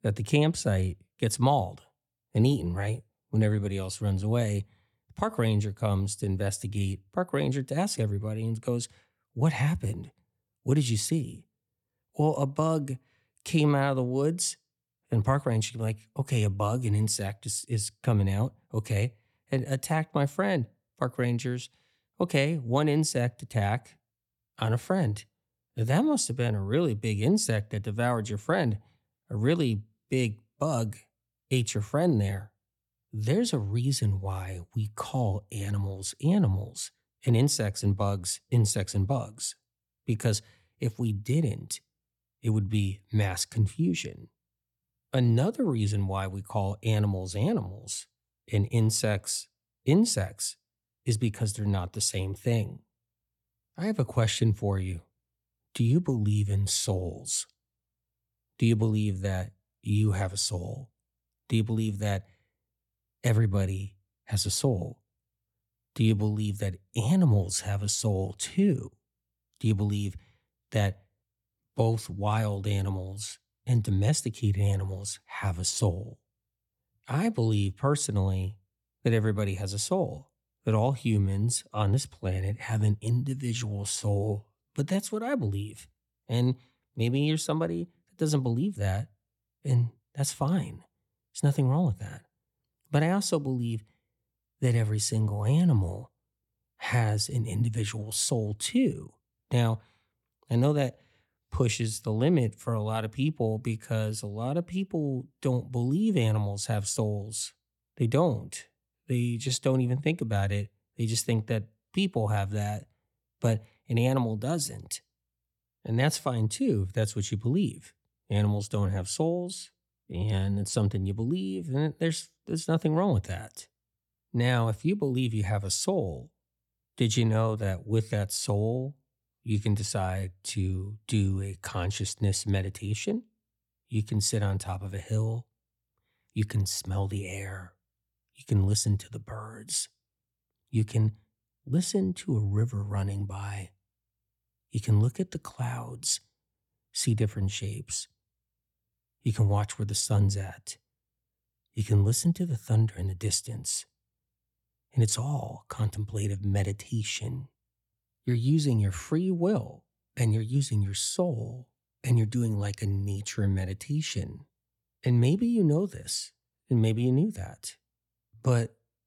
at the campsite gets mauled and eaten, right? When everybody else runs away, the park ranger comes to investigate. Park ranger to ask everybody and goes, What happened? What did you see? Well, a bug came out of the woods, and park ranger, like, okay, a bug, an insect is, is coming out, okay, and attacked my friend. Park ranger's Okay, one insect attack on a friend. Now, that must have been a really big insect that devoured your friend. A really big bug ate your friend there. There's a reason why we call animals animals and insects and bugs insects and bugs. Because if we didn't, it would be mass confusion. Another reason why we call animals animals and insects insects. Is because they're not the same thing. I have a question for you. Do you believe in souls? Do you believe that you have a soul? Do you believe that everybody has a soul? Do you believe that animals have a soul too? Do you believe that both wild animals and domesticated animals have a soul? I believe personally that everybody has a soul. That all humans on this planet have an individual soul, but that's what I believe. And maybe you're somebody that doesn't believe that, and that's fine. There's nothing wrong with that. But I also believe that every single animal has an individual soul too. Now, I know that pushes the limit for a lot of people because a lot of people don't believe animals have souls, they don't they just don't even think about it they just think that people have that but an animal doesn't and that's fine too if that's what you believe animals don't have souls and it's something you believe and there's there's nothing wrong with that now if you believe you have a soul did you know that with that soul you can decide to do a consciousness meditation you can sit on top of a hill you can smell the air you can listen to the birds. You can listen to a river running by. You can look at the clouds, see different shapes. You can watch where the sun's at. You can listen to the thunder in the distance. And it's all contemplative meditation. You're using your free will and you're using your soul and you're doing like a nature meditation. And maybe you know this and maybe you knew that. But